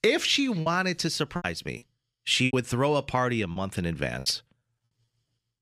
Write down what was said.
"If she wanted to surprise me, she would throw a party a month in advance."